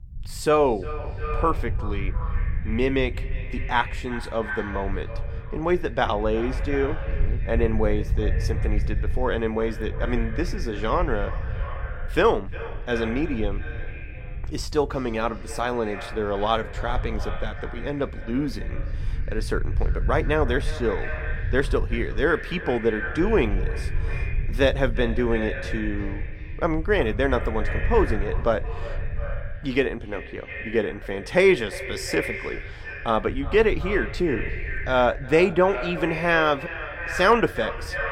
so perfectly mimic the actions of the moment in ways that ballets do Mm -hmm. and in ways that symphonies did before and in ways that, I mean, this is a genre film as a medium is still coming out of the silent age. So there are a lot of trappings of that that we end up losing at a certain point. But right now they're still, they're still here. There are people that are doing this that have been doing it to, I mean, granted, they're not the ones composing it, but you get it in Pinocchio. You get it in Fantasia specifically, uh, but you get it here too. Uh, they don't even have sound effects